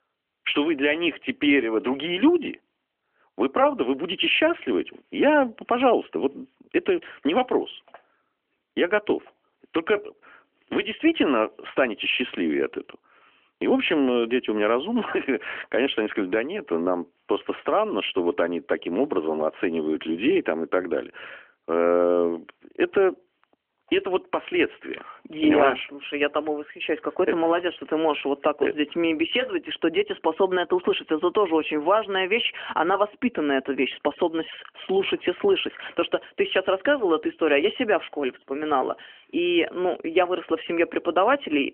что вы для них теперь другие люди, вы правда, вы будете счастливы этим? Я, пожалуйста, вот это не вопрос. Я готов. Только вы действительно станете счастливее от этого? И, в общем, дети у меня разумные. Конечно, они сказали, да нет, нам просто странно, что вот они таким образом оценивают людей там, и так далее. Это... И это вот последствия. Я е- слушай, я тому восхищаюсь. Какой-то э- молодец, что ты можешь вот так вот э- с детьми беседовать и что дети способны это услышать. Это тоже очень важная вещь. Она воспитана, эта вещь способность слушать и слышать. То, что ты сейчас рассказывала эту историю, а я себя в школе вспоминала. И ну, я выросла в семье преподавателей.